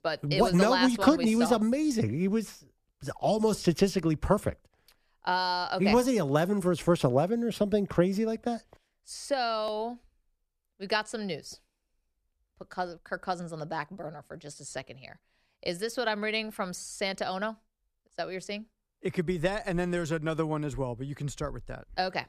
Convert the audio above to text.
but it what, was the no, last we couldn't. We he saw. was amazing. He was, was almost statistically perfect. Uh, okay. He wasn't he eleven for his first eleven or something crazy like that. So. We've got some news. Put Kirk Cousins on the back burner for just a second here. Is this what I'm reading from Santa Ono? Is that what you're seeing? It could be that. And then there's another one as well, but you can start with that. Okay.